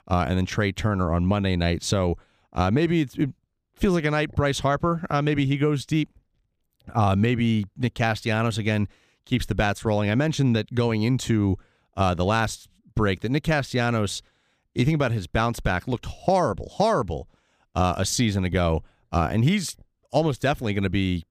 uh, and then Trey Turner on Monday night. So uh, maybe it's feels like a night bryce harper uh, maybe he goes deep uh, maybe nick castellanos again keeps the bats rolling i mentioned that going into uh, the last break that nick castellanos you think about his bounce back looked horrible horrible uh, a season ago uh, and he's almost definitely going to be